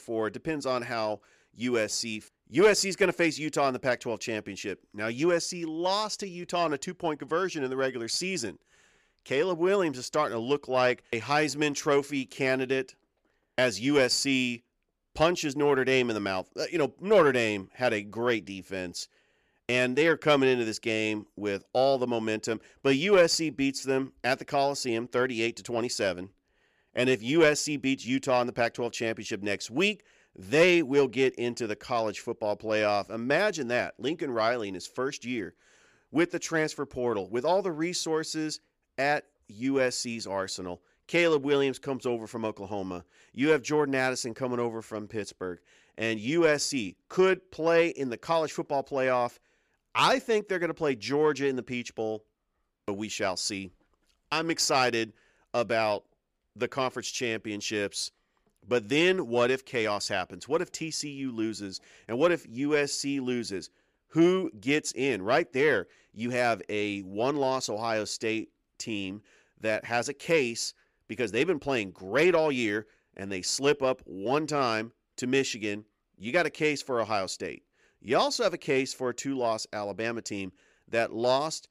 four. It depends on how USC. USC is going to face Utah in the Pac-12 championship. Now, USC lost to Utah in a two-point conversion in the regular season. Caleb Williams is starting to look like a Heisman Trophy candidate as USC punches Notre Dame in the mouth. You know, Notre Dame had a great defense, and they are coming into this game with all the momentum. But USC beats them at the Coliseum, 38 to 27. And if USC beats Utah in the Pac-12 championship next week. They will get into the college football playoff. Imagine that. Lincoln Riley in his first year with the transfer portal, with all the resources at USC's arsenal. Caleb Williams comes over from Oklahoma. You have Jordan Addison coming over from Pittsburgh. And USC could play in the college football playoff. I think they're going to play Georgia in the Peach Bowl, but we shall see. I'm excited about the conference championships. But then, what if chaos happens? What if TCU loses? And what if USC loses? Who gets in? Right there, you have a one loss Ohio State team that has a case because they've been playing great all year and they slip up one time to Michigan. You got a case for Ohio State. You also have a case for a two loss Alabama team that lost